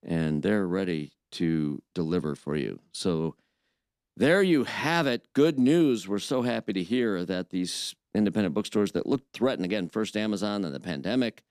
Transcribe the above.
and they're ready to deliver for you. So, there you have it. Good news. We're so happy to hear that these independent bookstores that looked threatened again, first Amazon and the pandemic,